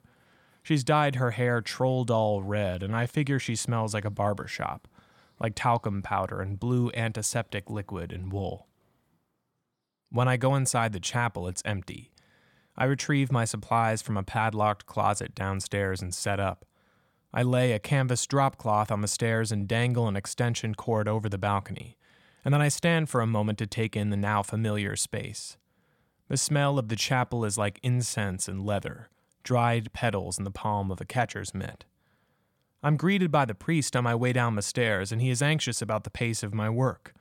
she's dyed her hair troll doll red and i figure she smells like a barber shop like talcum powder and blue antiseptic liquid and wool when i go inside the chapel it's empty i retrieve my supplies from a padlocked closet downstairs and set up I lay a canvas drop cloth on the stairs and dangle an extension cord over the balcony, and then I stand for a moment to take in the now familiar space. The smell of the chapel is like incense and leather, dried petals in the palm of a catcher's mitt. I'm greeted by the priest on my way down the stairs, and he is anxious about the pace of my work.